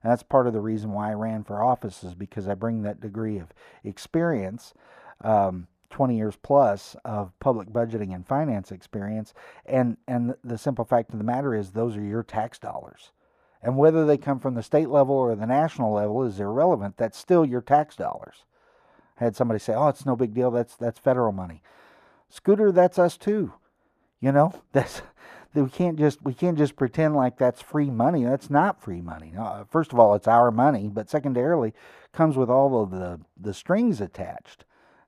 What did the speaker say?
and that's part of the reason why I ran for office is because I bring that degree of experience um, twenty years plus of public budgeting and finance experience and and the simple fact of the matter is those are your tax dollars. And whether they come from the state level or the national level is irrelevant. That's still your tax dollars. I had somebody say, "Oh, it's no big deal that's that's federal money." scooter that's us too you know that's, that we can't just we can't just pretend like that's free money that's not free money no, first of all it's our money but secondarily it comes with all of the the strings attached